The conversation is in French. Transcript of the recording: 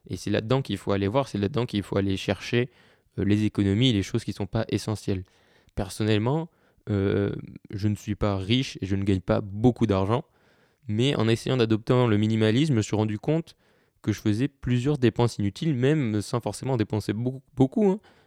et c'est là-dedans qu'il faut aller voir, c'est là-dedans qu'il faut aller chercher euh, les économies, les choses qui ne sont pas essentielles. Personnellement, euh, je ne suis pas riche et je ne gagne pas beaucoup d'argent. Mais en essayant d'adopter le minimalisme, je me suis rendu compte que je faisais plusieurs dépenses inutiles, même sans forcément dépenser beaucoup. beaucoup hein.